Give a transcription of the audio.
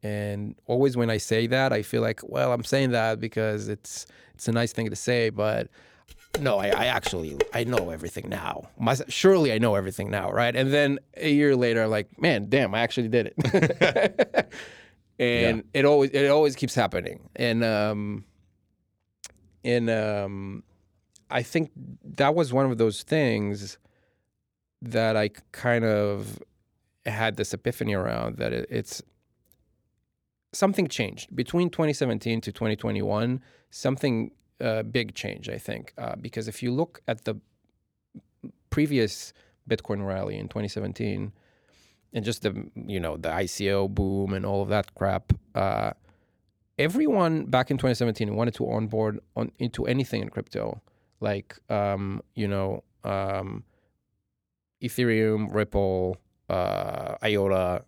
And always when I say that, I feel like well, I'm saying that because it's it's a nice thing to say, but no I, I actually i know everything now My, surely i know everything now right and then a year later like man damn i actually did it and yeah. it always it always keeps happening and um and um i think that was one of those things that i kind of had this epiphany around that it, it's something changed between 2017 to 2021 something a uh, big change, I think, uh, because if you look at the previous Bitcoin rally in 2017, and just the you know the ICO boom and all of that crap, uh, everyone back in 2017 wanted to onboard on, into anything in crypto, like um, you know um, Ethereum, Ripple, uh, IOTA,